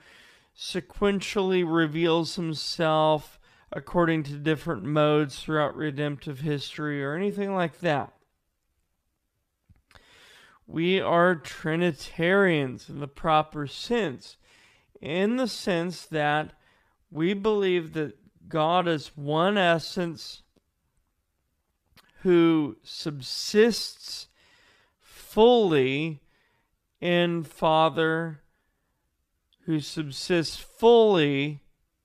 sequentially reveals himself according to different modes throughout redemptive history or anything like that. We are Trinitarians in the proper sense, in the sense that we believe that God is one essence. Who subsists fully in Father, who subsists fully